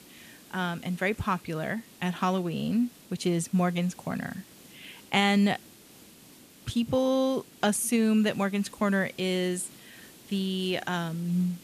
um, and very popular at Halloween, which is Morgan's Corner. And people assume that Morgan's Corner is the um,